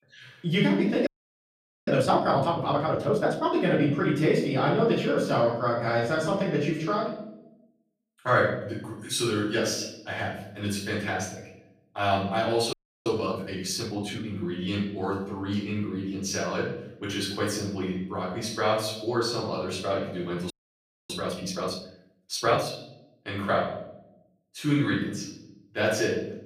you got me thinking though sauerkraut on top of avocado toast that's probably going to be pretty tasty i know that you're a sauerkraut guy is that something that you've tried all right the, so there yes i have and it's fantastic um, I also love a simple two ingredient or three ingredient salad, which is quite simply broccoli sprouts or some other sprout. You could do lentil sprouts, pea sprouts, sprouts, and kraut. Two ingredients. That's it.